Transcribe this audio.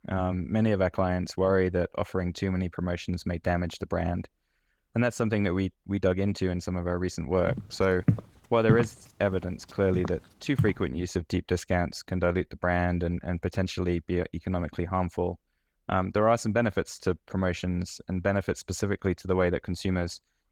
Um, many of our clients worry that offering too many promotions may damage the brand, and that's something that we we dug into in some of our recent work. So while there is evidence clearly that too frequent use of deep discounts can dilute the brand and and potentially be economically harmful, um, there are some benefits to promotions and benefits specifically to the way that consumers.